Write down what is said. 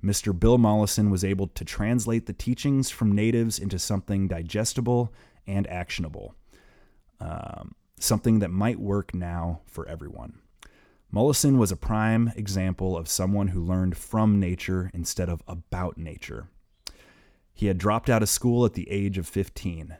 Mr. Bill Mollison was able to translate the teachings from natives into something digestible and actionable, um, something that might work now for everyone. Mollison was a prime example of someone who learned from nature instead of about nature. He had dropped out of school at the age of 15,